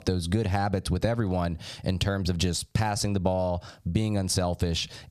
those good habits with everyone in terms of just passing the ball, being unselfish.